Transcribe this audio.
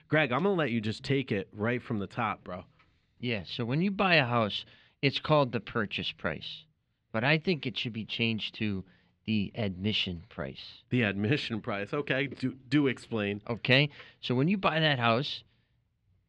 Greg, I'm gonna let you just take it right from the top, bro. Yeah. So when you buy a house, it's called the purchase price, but I think it should be changed to. The admission price. The admission price. Okay, do, do explain. Okay, so when you buy that house,